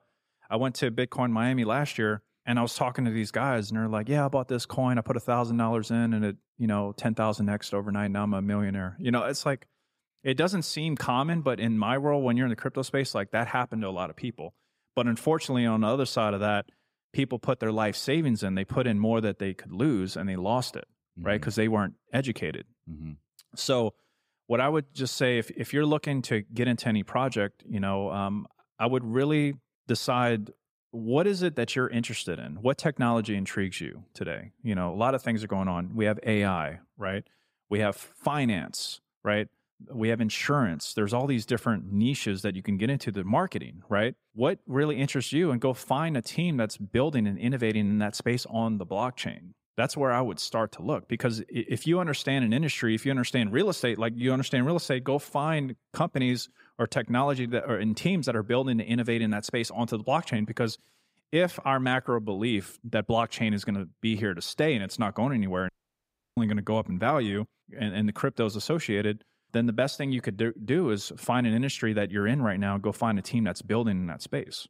I went to Bitcoin Miami last year and I was talking to these guys and they're like, yeah, I bought this coin. I put a thousand dollars in and it, you know, 10,000 X overnight. And now I'm a millionaire. You know, it's like, It doesn't seem common, but in my world, when you're in the crypto space, like that happened to a lot of people. But unfortunately, on the other side of that, people put their life savings in. They put in more that they could lose and they lost it, Mm -hmm. right? Because they weren't educated. Mm -hmm. So, what I would just say if if you're looking to get into any project, you know, um, I would really decide what is it that you're interested in? What technology intrigues you today? You know, a lot of things are going on. We have AI, right? We have finance, right? We have insurance. There's all these different niches that you can get into the marketing, right? What really interests you? And go find a team that's building and innovating in that space on the blockchain. That's where I would start to look. Because if you understand an industry, if you understand real estate, like you understand real estate, go find companies or technology that are in teams that are building to innovate in that space onto the blockchain. Because if our macro belief that blockchain is going to be here to stay and it's not going anywhere and only going to go up in value and, and the cryptos associated, then the best thing you could do, do is find an industry that you're in right now. And go find a team that's building in that space,